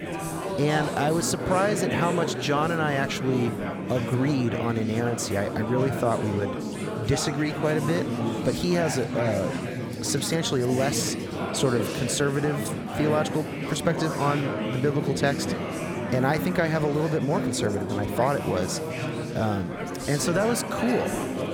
And I was surprised at how much John and I actually agreed on inerrancy. I, I really thought we would disagree quite a bit, but he has a, a substantially less sort of conservative theological perspective on the biblical text. And I think I have a little bit more conservative than I thought it was. Um and so that was cool.